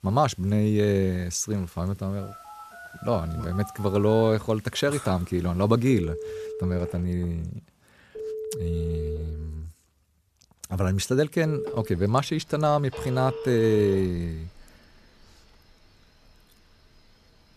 ממש בני 20, לפעמים אתה אומר, לא, אני באמת כבר לא יכול לתקשר איתם, כאילו, אני לא בגיל. זאת אומרת, אני... אבל אני משתדל, כן, אוקיי, ומה שהשתנה מבחינת...